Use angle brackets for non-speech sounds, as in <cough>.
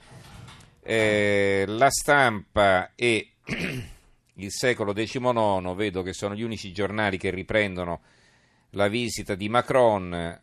eh, la stampa e. È... <coughs> Il secolo XIX, vedo che sono gli unici giornali che riprendono la visita di Macron